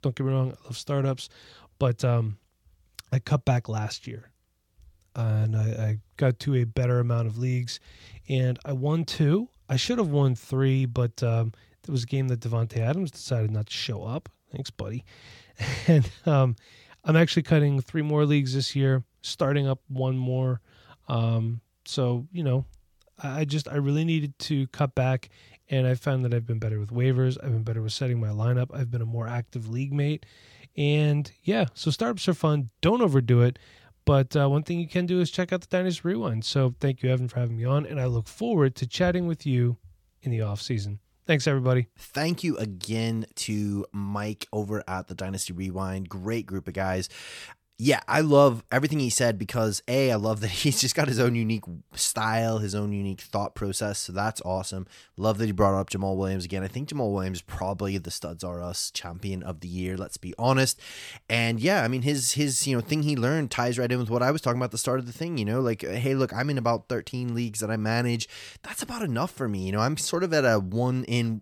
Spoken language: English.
Don't get me wrong, I love startups. But um, I cut back last year and I, I got to a better amount of leagues and I won two. I should have won three, but um, it was a game that Devontae Adams decided not to show up. Thanks, buddy. And um, I'm actually cutting three more leagues this year starting up one more um, so you know i just i really needed to cut back and i found that i've been better with waivers i've been better with setting my lineup i've been a more active league mate and yeah so startups are fun don't overdo it but uh, one thing you can do is check out the dynasty rewind so thank you evan for having me on and i look forward to chatting with you in the off season thanks everybody thank you again to mike over at the dynasty rewind great group of guys yeah, I love everything he said because a I love that he's just got his own unique style, his own unique thought process. So that's awesome. Love that he brought up Jamal Williams again. I think Jamal Williams is probably the studs are us champion of the year. Let's be honest. And yeah, I mean his his you know thing he learned ties right in with what I was talking about at the start of the thing. You know, like hey, look, I'm in about 13 leagues that I manage. That's about enough for me. You know, I'm sort of at a one in